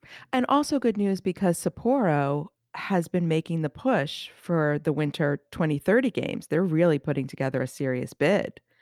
And also good news because Sapporo has been making the push for the winter twenty thirty games. They're really putting together a serious bid.